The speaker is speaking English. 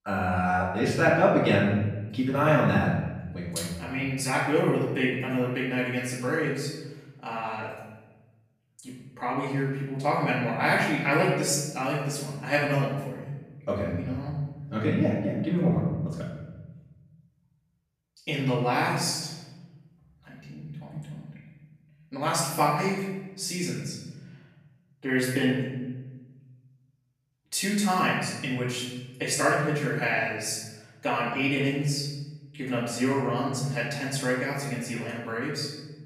they stack up again keep an eye on that wink wink i mean zach wheeler with a big another big night against the braves uh probably hear people talking about it more I actually I like this I like this one I have another one for you okay Can give me another one okay yeah yeah give me one more let's go in the last 19 20 in the last five seasons there's been two times in which a starting pitcher has gone eight innings given up zero runs and had 10 strikeouts against the Atlanta Braves